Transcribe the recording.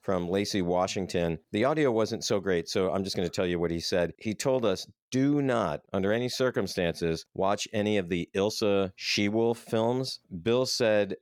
from lacey washington the audio wasn't so great so i'm just going to tell you what he said he told us do not under any circumstances watch any of the ilsa she wolf films bill said